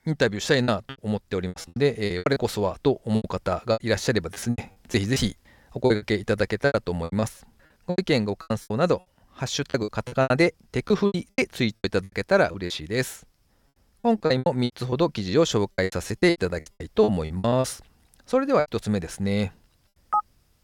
インタビューしたいなと思っておりますので、えー、我こそはと思う方がいらっしゃればですね、ぜひぜひお声掛けいただけたらと思います。ご意見ご感想など、ハッシュタグカタカナでテクフリでツイートいただけたら嬉しいです。今回も3つほど記事を紹介させていただきたいと思います。それでは一つ目ですね。